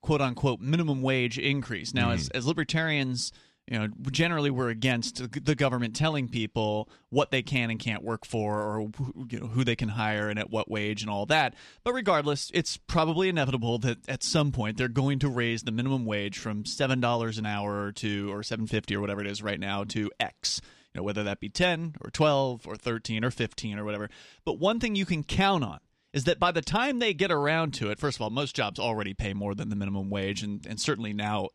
quote unquote minimum wage increase. Now, mm-hmm. as as libertarians. You know, generally we're against the government telling people what they can and can't work for, or you know, who they can hire and at what wage and all that. But regardless, it's probably inevitable that at some point they're going to raise the minimum wage from seven dollars an hour or to or seven fifty or whatever it is right now to X. You know, whether that be ten or twelve or thirteen or fifteen or whatever. But one thing you can count on. Is that by the time they get around to it? First of all, most jobs already pay more than the minimum wage, and, and certainly now